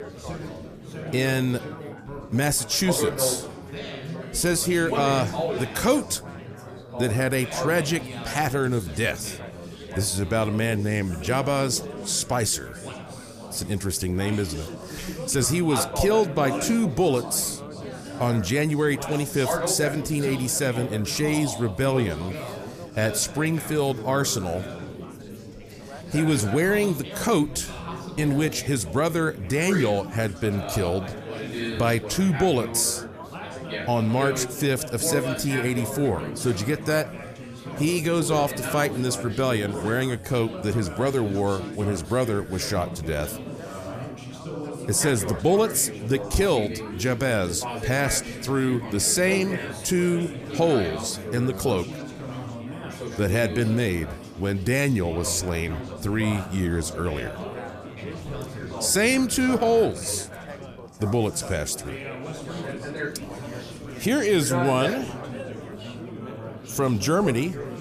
in Massachusetts. It says here uh the coat that had a tragic pattern of death this is about a man named jabaz spicer it's an interesting name isn't it? it says he was killed by two bullets on january 25th 1787 in shays rebellion at springfield arsenal he was wearing the coat in which his brother daniel had been killed by two bullets on march 5th of 1784 so did you get that he goes off to fight in this rebellion wearing a coat that his brother wore when his brother was shot to death. It says the bullets that killed Jabez passed through the same two holes in the cloak that had been made when Daniel was slain three years earlier. Same two holes the bullets passed through. Here is one. From Germany.